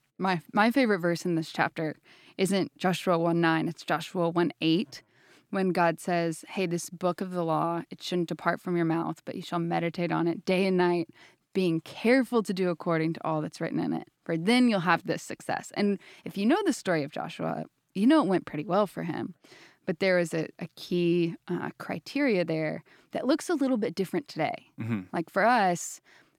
My my favorite verse in this chapter isn't Joshua one nine. It's Joshua one eight, when God says, "Hey, this book of the law it shouldn't depart from your mouth, but you shall meditate on it day and night, being careful to do according to all that's written in it. For then you'll have this success. And if you know the story of Joshua, you know it went pretty well for him." But there is a, a key uh, criteria there that looks a little bit different today. Mm-hmm. Like for us,